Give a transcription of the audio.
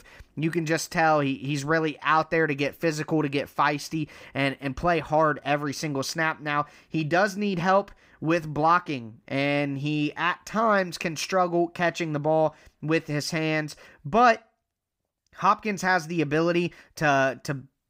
you can just tell he, he's really out there to get physical to get feisty and and play hard every single snap now he does need help with blocking and he at times can struggle catching the ball with his hands but hopkins has the ability to to